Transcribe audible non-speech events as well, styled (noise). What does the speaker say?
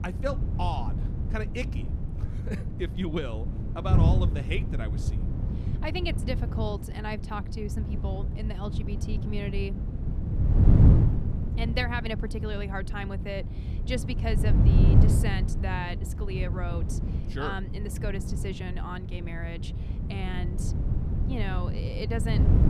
I felt odd, kind of icky, (laughs) if you will, about all of the hate that I was seeing. I think it's difficult, and I've talked to some people in the LGBT community, and they're having a particularly hard time with it, just because of the dissent that Scalia wrote sure. um, in the Scotus decision on gay marriage and. You know, it doesn't